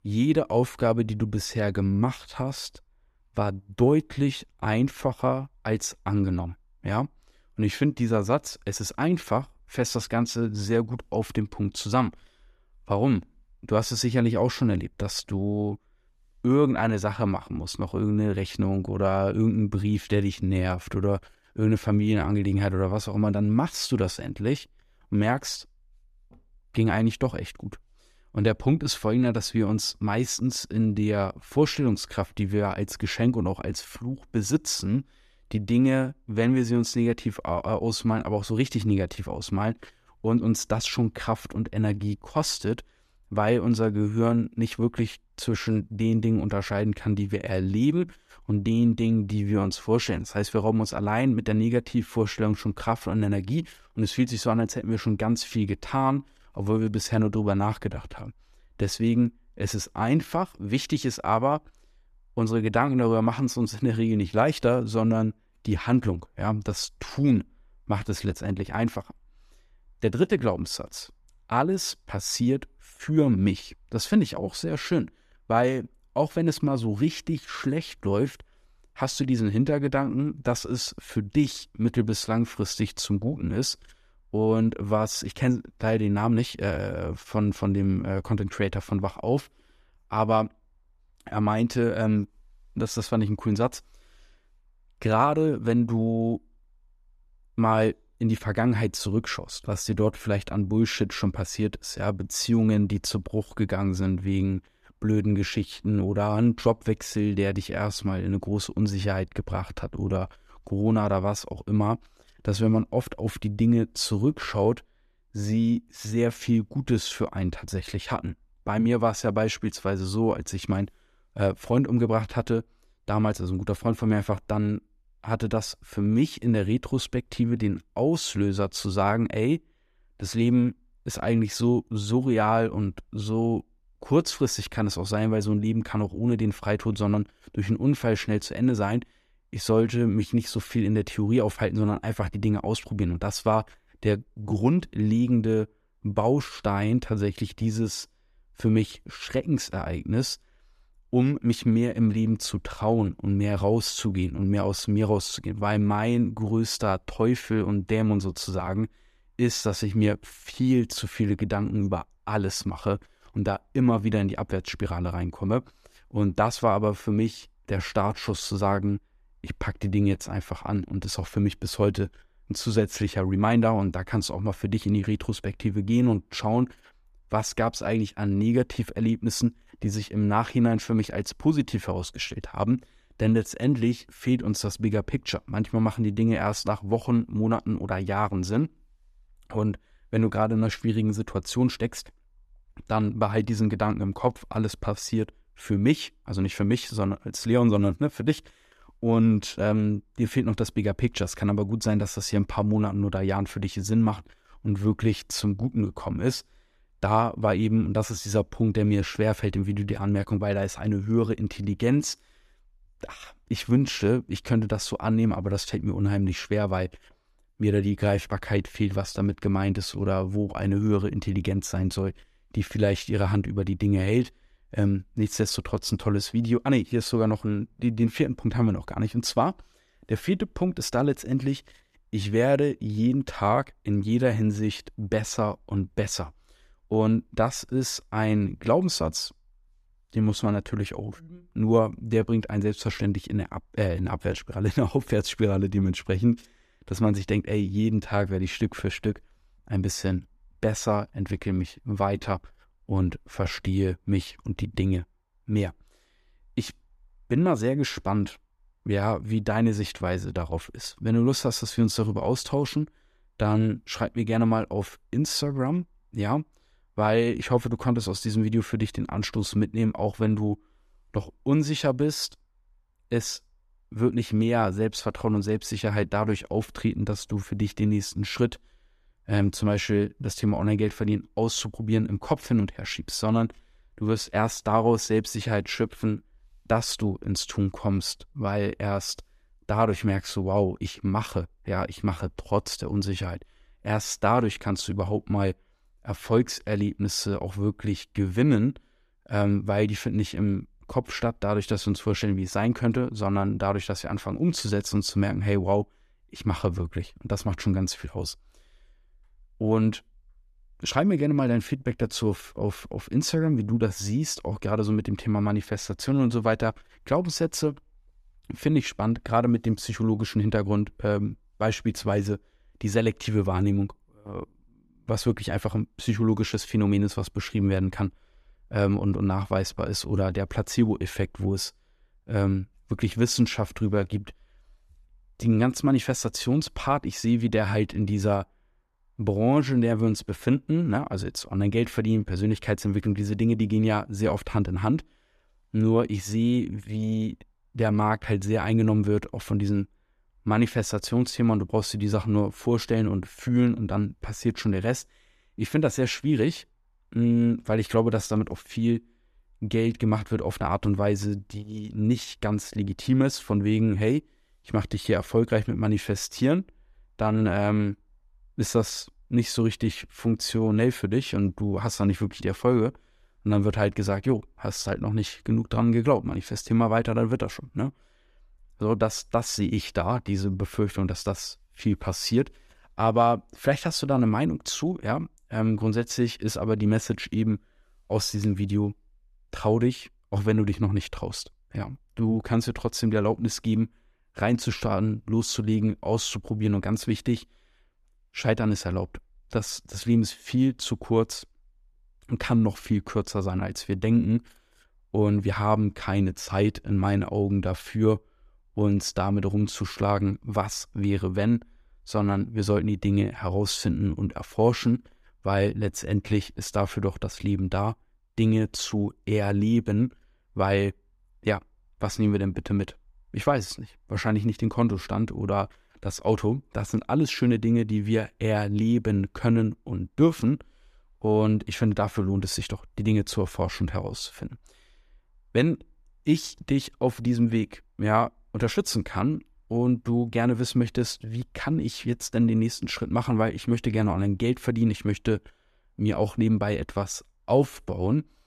jede Aufgabe, die du bisher gemacht hast, war deutlich einfacher als angenommen. Ja, und ich finde, dieser Satz: Es ist einfach, fest das Ganze sehr gut auf den Punkt zusammen. Warum? Du hast es sicherlich auch schon erlebt, dass du irgendeine Sache machen musst, noch irgendeine Rechnung oder irgendeinen Brief, der dich nervt oder irgendeine Familienangelegenheit oder was auch immer. Dann machst du das endlich und merkst, ging eigentlich doch echt gut. Und der Punkt ist folgender, dass wir uns meistens in der Vorstellungskraft, die wir als Geschenk und auch als Fluch besitzen, die Dinge, wenn wir sie uns negativ ausmalen, aber auch so richtig negativ ausmalen und uns das schon Kraft und Energie kostet, weil unser Gehirn nicht wirklich zwischen den Dingen unterscheiden kann, die wir erleben und den Dingen, die wir uns vorstellen. Das heißt, wir rauben uns allein mit der Negativvorstellung schon Kraft und Energie und es fühlt sich so an, als hätten wir schon ganz viel getan, obwohl wir bisher nur darüber nachgedacht haben. Deswegen, ist es ist einfach. Wichtig ist aber, unsere Gedanken darüber machen es uns in der Regel nicht leichter, sondern die Handlung, ja, das Tun macht es letztendlich einfacher. Der dritte Glaubenssatz. Alles passiert für mich. Das finde ich auch sehr schön, weil auch wenn es mal so richtig schlecht läuft, hast du diesen Hintergedanken, dass es für dich mittel- bis langfristig zum Guten ist. Und was ich kenne, teile den Namen nicht äh, von, von dem äh, Content Creator von Wach auf, aber er meinte, ähm, das, das fand ich einen coolen Satz. Gerade wenn du mal. In die Vergangenheit zurückschaust, was dir dort vielleicht an Bullshit schon passiert ist, ja, Beziehungen, die zu Bruch gegangen sind wegen blöden Geschichten oder ein Jobwechsel, der dich erstmal in eine große Unsicherheit gebracht hat oder Corona oder was auch immer, dass wenn man oft auf die Dinge zurückschaut, sie sehr viel Gutes für einen tatsächlich hatten. Bei mir war es ja beispielsweise so, als ich meinen äh, Freund umgebracht hatte, damals, also ein guter Freund von mir, einfach dann hatte das für mich in der Retrospektive den Auslöser zu sagen, ey, das Leben ist eigentlich so surreal so und so kurzfristig kann es auch sein, weil so ein Leben kann auch ohne den Freitod, sondern durch einen Unfall schnell zu Ende sein. Ich sollte mich nicht so viel in der Theorie aufhalten, sondern einfach die Dinge ausprobieren. Und das war der grundlegende Baustein tatsächlich dieses für mich Schreckensereignis um mich mehr im Leben zu trauen und mehr rauszugehen und mehr aus mir rauszugehen. Weil mein größter Teufel und Dämon sozusagen ist, dass ich mir viel zu viele Gedanken über alles mache und da immer wieder in die Abwärtsspirale reinkomme. Und das war aber für mich der Startschuss zu sagen, ich packe die Dinge jetzt einfach an und das ist auch für mich bis heute ein zusätzlicher Reminder und da kannst du auch mal für dich in die Retrospektive gehen und schauen, was gab es eigentlich an Negativerlebnissen, die sich im Nachhinein für mich als positiv herausgestellt haben. Denn letztendlich fehlt uns das Bigger Picture. Manchmal machen die Dinge erst nach Wochen, Monaten oder Jahren Sinn. Und wenn du gerade in einer schwierigen Situation steckst, dann behalt diesen Gedanken im Kopf: alles passiert für mich. Also nicht für mich, sondern als Leon, sondern für dich. Und ähm, dir fehlt noch das Bigger Picture. Es kann aber gut sein, dass das hier in ein paar Monaten oder Jahren für dich Sinn macht und wirklich zum Guten gekommen ist. Da war eben, und das ist dieser Punkt, der mir schwer fällt im Video, die Anmerkung, weil da ist eine höhere Intelligenz. Ach, ich wünsche, ich könnte das so annehmen, aber das fällt mir unheimlich schwer, weil mir da die Greifbarkeit fehlt, was damit gemeint ist oder wo eine höhere Intelligenz sein soll, die vielleicht ihre Hand über die Dinge hält. Ähm, nichtsdestotrotz ein tolles Video. Ah, ne, hier ist sogar noch ein, den vierten Punkt haben wir noch gar nicht. Und zwar, der vierte Punkt ist da letztendlich, ich werde jeden Tag in jeder Hinsicht besser und besser. Und das ist ein Glaubenssatz, den muss man natürlich auch, nur der bringt einen selbstverständlich in eine Ab- äh, Abwärtsspirale, in eine Aufwärtsspirale dementsprechend, dass man sich denkt, ey, jeden Tag werde ich Stück für Stück ein bisschen besser, entwickle mich weiter und verstehe mich und die Dinge mehr. Ich bin mal sehr gespannt, ja, wie deine Sichtweise darauf ist. Wenn du Lust hast, dass wir uns darüber austauschen, dann schreib mir gerne mal auf Instagram, ja, weil ich hoffe, du konntest aus diesem Video für dich den Anstoß mitnehmen, auch wenn du doch unsicher bist. Es wird nicht mehr Selbstvertrauen und Selbstsicherheit dadurch auftreten, dass du für dich den nächsten Schritt, ähm, zum Beispiel das Thema Online-Geld verdienen, auszuprobieren, im Kopf hin und her schiebst, sondern du wirst erst daraus Selbstsicherheit schöpfen, dass du ins Tun kommst, weil erst dadurch merkst du, wow, ich mache, ja, ich mache trotz der Unsicherheit. Erst dadurch kannst du überhaupt mal Erfolgserlebnisse auch wirklich gewinnen, ähm, weil die finden nicht im Kopf statt dadurch, dass wir uns vorstellen, wie es sein könnte, sondern dadurch, dass wir anfangen umzusetzen und zu merken, hey, wow, ich mache wirklich und das macht schon ganz viel aus. Und schreib mir gerne mal dein Feedback dazu auf, auf, auf Instagram, wie du das siehst, auch gerade so mit dem Thema Manifestation und so weiter, Glaubenssätze finde ich spannend, gerade mit dem psychologischen Hintergrund, äh, beispielsweise die selektive Wahrnehmung. Äh, was wirklich einfach ein psychologisches Phänomen ist, was beschrieben werden kann ähm, und, und nachweisbar ist. Oder der Placebo-Effekt, wo es ähm, wirklich Wissenschaft drüber gibt. Den ganzen Manifestationspart, ich sehe, wie der halt in dieser Branche, in der wir uns befinden, na, also jetzt Online-Geld verdienen, Persönlichkeitsentwicklung, diese Dinge, die gehen ja sehr oft Hand in Hand. Nur ich sehe, wie der Markt halt sehr eingenommen wird, auch von diesen Manifestationsthema und du brauchst dir die Sachen nur vorstellen und fühlen und dann passiert schon der Rest. Ich finde das sehr schwierig, weil ich glaube, dass damit auch viel Geld gemacht wird auf eine Art und Weise, die nicht ganz legitim ist. Von wegen, hey, ich mache dich hier erfolgreich mit Manifestieren, dann ähm, ist das nicht so richtig funktionell für dich und du hast dann nicht wirklich die Erfolge. Und dann wird halt gesagt: Jo, hast halt noch nicht genug dran geglaubt, manifestier mal weiter, dann wird das schon, ne? Also das, das sehe ich da, diese Befürchtung, dass das viel passiert. Aber vielleicht hast du da eine Meinung zu. Ja? Ähm, grundsätzlich ist aber die Message eben aus diesem Video, trau dich, auch wenn du dich noch nicht traust. Ja? Du kannst dir trotzdem die Erlaubnis geben, reinzustarten, loszulegen, auszuprobieren. Und ganz wichtig, Scheitern ist erlaubt. Das, das Leben ist viel zu kurz und kann noch viel kürzer sein, als wir denken. Und wir haben keine Zeit in meinen Augen dafür uns damit rumzuschlagen, was wäre, wenn, sondern wir sollten die Dinge herausfinden und erforschen, weil letztendlich ist dafür doch das Leben da, Dinge zu erleben, weil, ja, was nehmen wir denn bitte mit? Ich weiß es nicht. Wahrscheinlich nicht den Kontostand oder das Auto. Das sind alles schöne Dinge, die wir erleben können und dürfen. Und ich finde, dafür lohnt es sich doch, die Dinge zu erforschen und herauszufinden. Wenn ich dich auf diesem Weg, ja, unterstützen kann und du gerne wissen möchtest, wie kann ich jetzt denn den nächsten Schritt machen, weil ich möchte gerne auch ein Geld verdienen, ich möchte mir auch nebenbei etwas aufbauen,